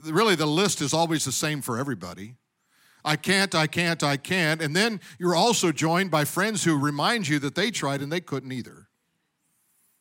really, the list is always the same for everybody. I can't, I can't, I can't. And then you're also joined by friends who remind you that they tried and they couldn't either.